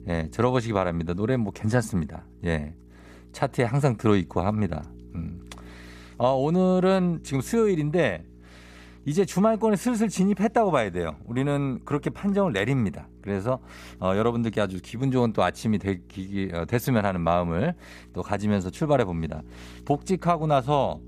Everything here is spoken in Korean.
들어보시기 바랍니다. 노래뭐 괜찮습니다. 예. 차트에 항상 들어있고 합니다. 음. 어, 오늘은 지금 수요일인데, 이제 주말권에 슬슬 진입했다고 봐야 돼요. 우리는 그렇게 판정을 내립니다. 그래서, 어, 여러분들께 아주 기분 좋은 또 아침이 되, 기, 어, 됐으면 하는 마음을 또 가지면서 출발해 봅니다. 복직하고 나서,